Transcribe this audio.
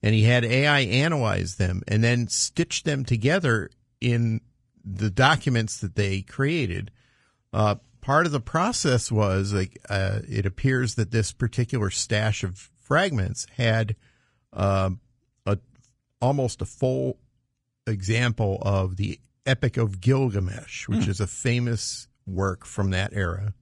and he had AI analyze them and then stitch them together in the documents that they created. Uh, part of the process was like uh, it appears that this particular stash of fragments had uh, a almost a full example of the epic of Gilgamesh mm. which is a famous work from that era